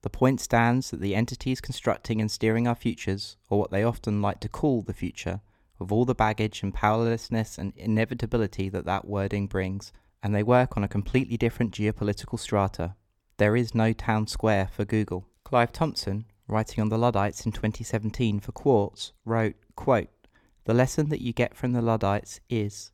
the point stands that the entities constructing and steering our futures, or what they often like to call the future, of all the baggage and powerlessness and inevitability that that wording brings, and they work on a completely different geopolitical strata. There is no town square for Google. Clive Thompson, writing on the Luddites in 2017 for Quartz, wrote, quote, The lesson that you get from the Luddites is,